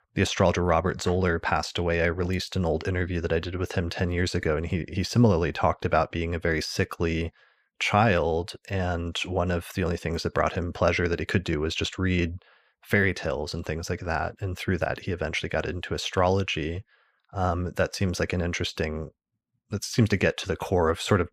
the astrologer Robert Zoller passed away i released an old interview that i did with him 10 years ago and he he similarly talked about being a very sickly child and one of the only things that brought him pleasure that he could do was just read Fairy tales and things like that, and through that he eventually got into astrology. Um, That seems like an interesting. That seems to get to the core of sort of